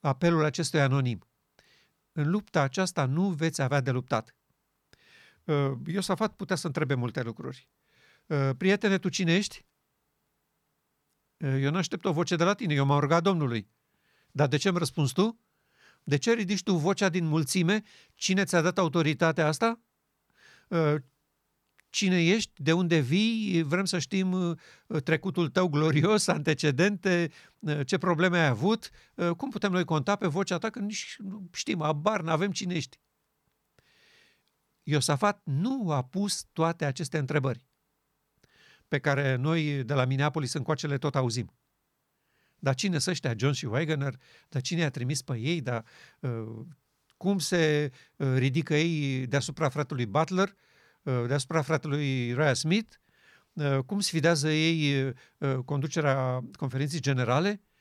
apelul acestui anonim. În lupta aceasta nu veți avea de luptat. Iosafat putea să întrebe multe lucruri. Prietene, tu cine ești? Eu nu aștept o voce de la tine, eu m-am rugat Domnului. Dar de ce îmi răspunzi tu? De ce ridici tu vocea din mulțime? Cine ți-a dat autoritatea asta? Cine ești? De unde vii? Vrem să știm trecutul tău glorios, antecedente, ce probleme ai avut. Cum putem noi conta pe vocea ta? când nici nu știm, abar, nu avem cine ești. Iosafat nu a pus toate aceste întrebări pe care noi de la Minneapolis încoacele tot auzim. Dar cine să ăștia, John și Wagner, dar cine a trimis pe ei, dar uh, cum se ridică ei deasupra fratului Butler, uh, deasupra fratelui Roy Smith, uh, cum sfidează ei uh, conducerea conferinței generale,